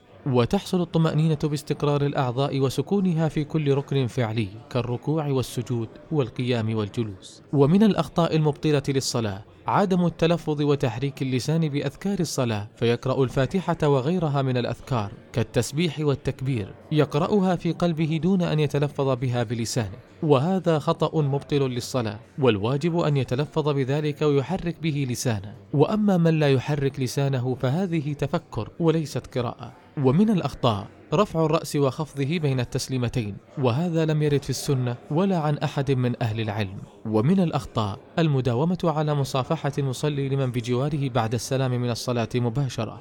وتحصل الطمأنينة باستقرار الأعضاء وسكونها في كل ركن فعلي كالركوع والسجود والقيام والجلوس. ومن الأخطاء المبطلة للصلاة عدم التلفظ وتحريك اللسان بأذكار الصلاة، فيقرأ الفاتحة وغيرها من الأذكار كالتسبيح والتكبير، يقرأها في قلبه دون أن يتلفظ بها بلسانه، وهذا خطأ مبطل للصلاة، والواجب أن يتلفظ بذلك ويحرك به لسانه، وأما من لا يحرك لسانه فهذه تفكر وليست قراءة، ومن الأخطاء رفع الراس وخفضه بين التسليمتين وهذا لم يرد في السنه ولا عن احد من اهل العلم ومن الاخطاء المداومه على مصافحه المصلي لمن بجواره بعد السلام من الصلاه مباشره